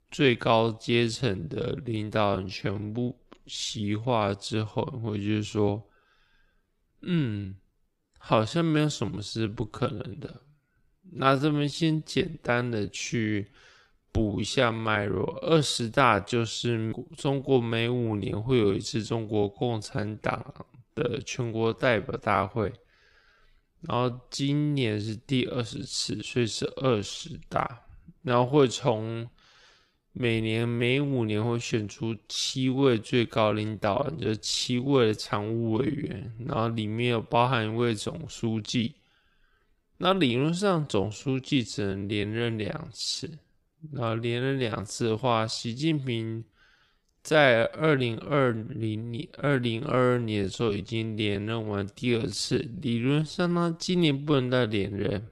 最高阶层的领导人全部席化之后，你会觉得说，嗯，好像没有什么是不可能的。那这边先简单的去补一下脉络。二十大就是中国每五年会有一次中国共产党的全国代表大会，然后今年是第二十次，所以是二十大。然后会从每年每五年会选出七位最高领导人，就七位的常务委员，然后里面有包含一位总书记。那理论上总书记只能连任两次，然后连任两次的话，习近平在二零二零年二零二二年的时候已经连任完第二次，理论上他今年不能再连任